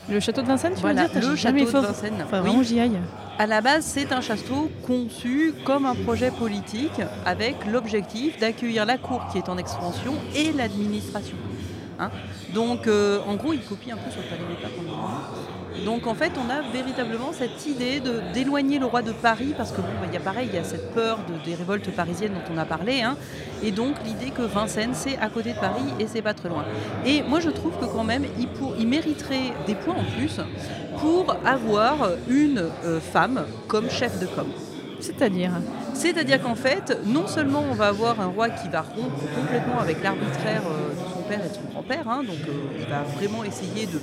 le château de Vincennes, tu voilà, dire Le château jamais de fort... Vincennes, enfin, oui. rang, j'y aille. À la base, c'est un château conçu comme un projet politique avec l'objectif d'accueillir la cour qui est en expansion et l'administration. Hein Donc, euh, en gros, il copie un peu sur le palais des papes en Avignon. Donc, en fait, on a véritablement cette idée de, d'éloigner le roi de Paris, parce que, bon, il bah, y a pareil, il y a cette peur de, des révoltes parisiennes dont on a parlé. Hein, et donc, l'idée que Vincennes, c'est à côté de Paris et c'est pas très loin. Et moi, je trouve que, quand même, il, pour, il mériterait des points en plus pour avoir une euh, femme comme chef de com. C'est-à-dire C'est-à-dire qu'en fait, non seulement on va avoir un roi qui va rompre complètement avec l'arbitraire de son père et de son grand-père, hein, donc euh, il va vraiment essayer de,